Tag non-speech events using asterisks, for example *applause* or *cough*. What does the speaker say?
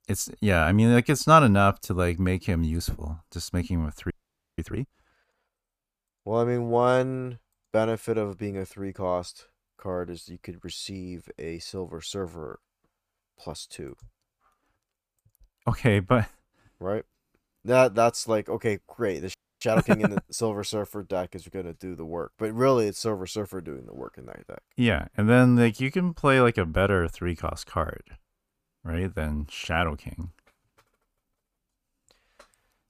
it's yeah. I mean, like, it's not enough to like make him useful. Just making him a three three. Well, I mean one benefit of being a three cost card is you could receive a silver server plus two. Okay, but right? That that's like okay, great. The Shadow King *laughs* in the Silver Surfer deck is gonna do the work. But really it's Silver Surfer doing the work in that deck. Yeah, and then like you can play like a better three cost card, right, than Shadow King.